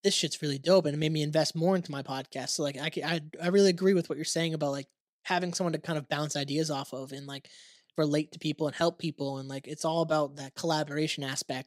this shit's really dope. And it made me invest more into my podcast. So, like, I, I, I really agree with what you're saying about like having someone to kind of bounce ideas off of and like relate to people and help people. And like, it's all about that collaboration